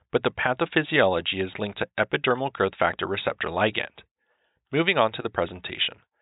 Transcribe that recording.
but the pathophysiology is linked to epidermal growth factor receptor ligand. Moving on to the presentation,